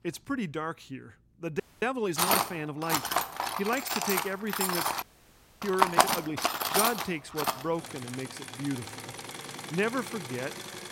It's pretty dark here. The devil is not a fan of light. He likes to take everything that's pure and make it ugly. God takes what's broken and makes it beautiful. Never forget,